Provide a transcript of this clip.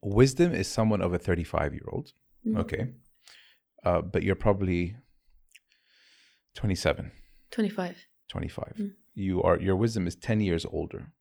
wisdom is someone of a 35 year old. Okay, uh, but you're probably twenty-seven. Twenty-five. Twenty-five. Mm. You are. Your wisdom is ten years older.